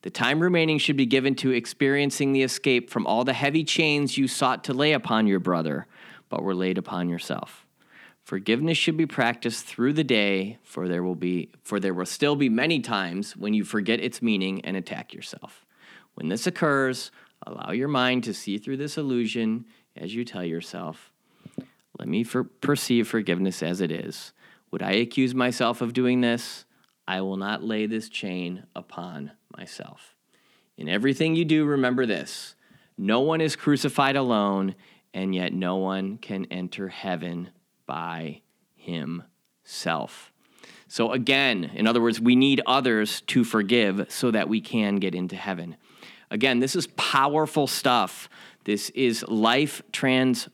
The time remaining should be given to experiencing the escape from all the heavy chains you sought to lay upon your brother, but were laid upon yourself forgiveness should be practiced through the day for there, will be, for there will still be many times when you forget its meaning and attack yourself when this occurs allow your mind to see through this illusion as you tell yourself let me for- perceive forgiveness as it is would i accuse myself of doing this i will not lay this chain upon myself in everything you do remember this no one is crucified alone and yet no one can enter heaven by himself. So again, in other words, we need others to forgive so that we can get into heaven. Again, this is powerful stuff. This is life